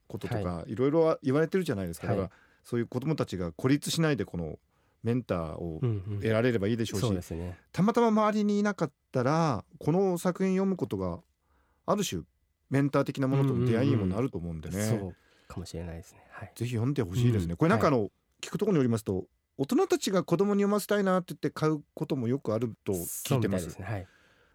こととか、はい、いろいろ言われてるじゃないですか、はい、だからそういう子どもたちが孤立しないでこのメンターを得られればいいでしょうし、うんうんうね、たまたま周りにいなかったらこの作品読むことがある種メンター的なものとの出会いにもなると思うんでね。うんうんうん、そうかもしれないですね。はい、ぜひ読んんででほしいすすねこ、うんうん、これなんかあの、はい、聞くととろによりますと大人たちが子供に読ませたいなって言って買うこともよくあると聞いてます,す、ねはい